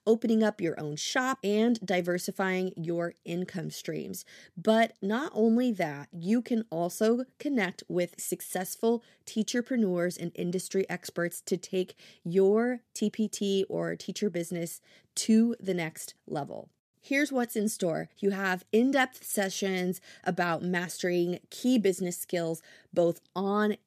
opening up your own shop, and diversifying your income streams. But not only that, you can also connect with successful teacherpreneurs and industry experts to take your TPT or teacher business to the next level. Here's what's in store. You have in depth sessions about mastering key business skills, both on